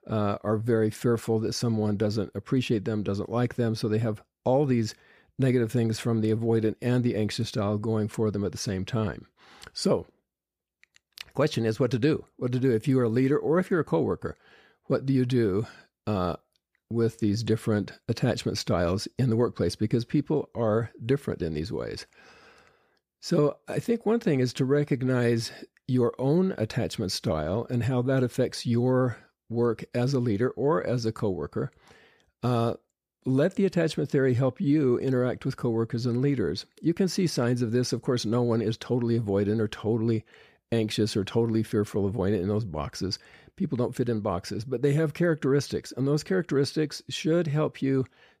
uh, are very fearful that someone doesn't appreciate them, doesn't like them. So they have all these. Negative things from the avoidant and the anxious style going for them at the same time. So, question is, what to do? What to do if you are a leader or if you're a coworker? What do you do uh, with these different attachment styles in the workplace? Because people are different in these ways. So, I think one thing is to recognize your own attachment style and how that affects your work as a leader or as a coworker. Uh, let the attachment theory help you interact with coworkers and leaders. You can see signs of this. Of course, no one is totally avoidant or totally anxious or totally fearful of avoidant in those boxes. People don't fit in boxes, but they have characteristics. And those characteristics should help you